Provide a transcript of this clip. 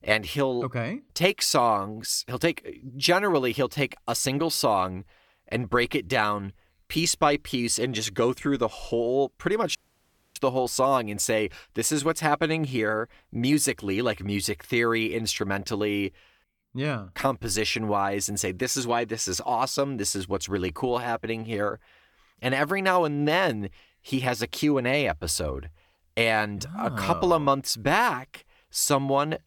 and he'll okay. take songs he'll take generally he'll take a single song and break it down piece by piece and just go through the whole pretty much the whole song and say this is what's happening here musically like music theory instrumentally yeah composition wise and say this is why this is awesome this is what's really cool happening here and every now and then he has a q&a episode and oh. a couple of months back someone